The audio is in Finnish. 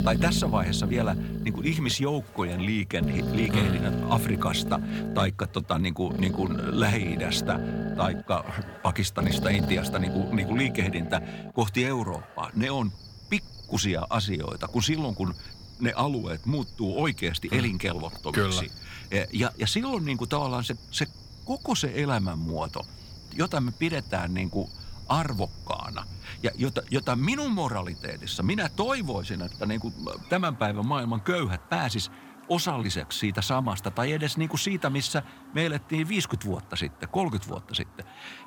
tai tässä vaiheessa vielä niin kuin ihmisjoukkojen liike, liikehdinnät mm. Afrikasta tai tota niin kuin, niin kuin Lähi-idästä, tai Pakistanista, Intiasta niin kuin, niin kuin liikehdintä kohti Eurooppaa, ne on pikkusia asioita Kun silloin, kun ne alueet muuttuu oikeasti elinkelvottomiksi. Ja, ja, ja silloin niin kuin tavallaan se, se koko se elämänmuoto, jota me pidetään niin kuin arvokkaana ja jota, jota minun moraliteetissa, minä toivoisin, että niin kuin tämän päivän maailman köyhät pääsis osalliseksi siitä samasta tai edes niinku siitä, missä meilettiin elettiin 50 vuotta sitten, 30 vuotta sitten.